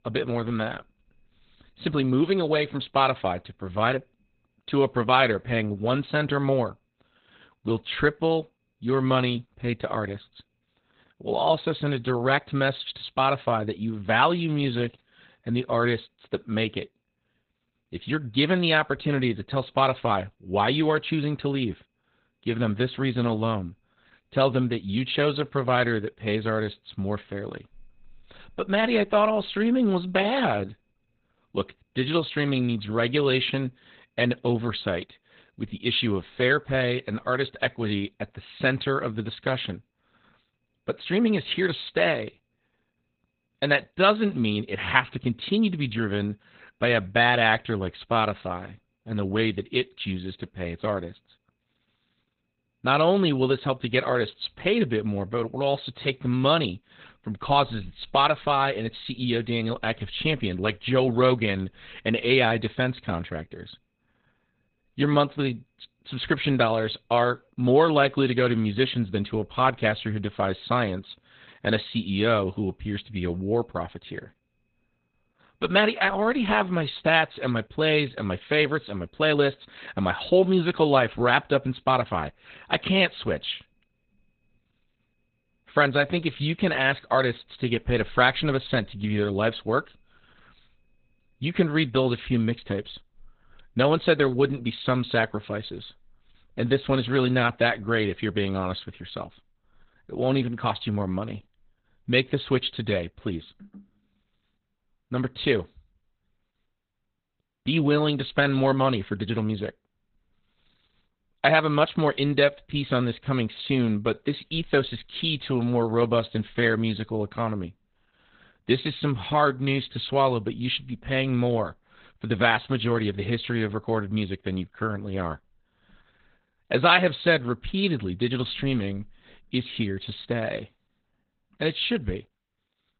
a bit more than that simply moving away from Spotify to provide a, to a provider paying 1 cent or more will triple your money paid to artists. We'll also send a direct message to Spotify that you value music and the artists that make it. If you're given the opportunity to tell Spotify why you are choosing to leave, give them this reason alone. Tell them that you chose a provider that pays artists more fairly. But Maddie, I thought all streaming was bad. Look, digital streaming needs regulation and oversight with the issue of fair pay and artist equity at the center of the discussion. But streaming is here to stay. And that doesn't mean it has to continue to be driven by a bad actor like Spotify and the way that it chooses to pay its artists. Not only will this help to get artists paid a bit more, but it will also take the money from causes that Spotify and its CEO Daniel Eck have championed, like Joe Rogan and AI defense contractors. Your monthly subscription dollars are more likely to go to musicians than to a podcaster who defies science and a CEO who appears to be a war profiteer. But, Maddie, I already have my stats and my plays and my favorites and my playlists and my whole musical life wrapped up in Spotify. I can't switch. Friends, I think if you can ask artists to get paid a fraction of a cent to give you their life's work, you can rebuild a few mixtapes. No one said there wouldn't be some sacrifices. And this one is really not that great if you're being honest with yourself. It won't even cost you more money. Make the switch today, please. Number two, be willing to spend more money for digital music. I have a much more in depth piece on this coming soon, but this ethos is key to a more robust and fair musical economy. This is some hard news to swallow, but you should be paying more for the vast majority of the history of recorded music than you currently are. As I have said repeatedly, digital streaming is here to stay, and it should be.